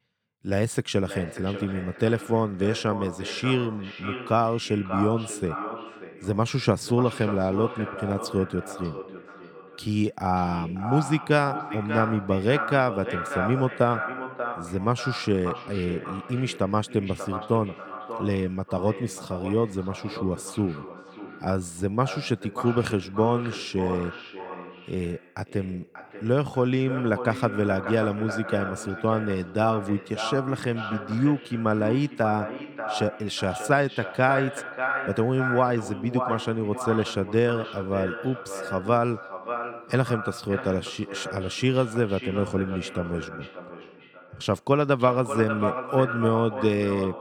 לעסק שלכם צילמתם עם הטלפון ויש שם איזה שיר מוכר של ביונסה, זה משהו שאסור לכם להעלות מבחינת זכויות יוצרים. כי המוזיקה אומנם היא ברקע ואתם שמים אותה, זה משהו שאם השתמשתם בסרטון למטרות מסחריות, זה משהו שהוא אסור. אז זה משהו שתיקחו בחשבון שאתם לא יכולים לקחת ולהגיע למוזיקה עם הסרטון הנהדר, והוא התיישב לכם בדיוק עם הלאיטה ש... שעשה את הקיץ. ואתם אומרים וואי זה בדיוק מה שאני רוצה לשדר אבל אופס חבל אין לכם את הזכויות על, על השיר הזה ואתם לא יכולים להשתמש בו. עכשיו כל הדבר הזה מאוד מאוד אה,